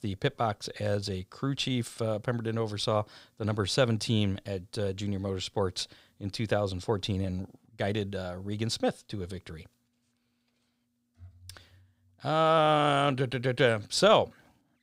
the pit box as a crew chief. Uh, Pemberton oversaw the number seven team at uh, Junior Motorsports in 2014 and guided uh, Regan Smith to a victory. Uh, da, da, da, da. So,